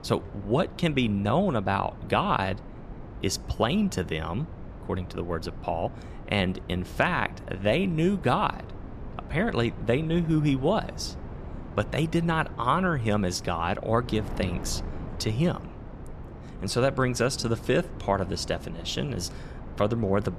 So what can be known about God is plain to them, according to the words of Paul. And in fact, they knew God. Apparently, they knew who he was, but they did not honor him as God or give thanks to him and so that brings us to the fifth part of this definition is furthermore the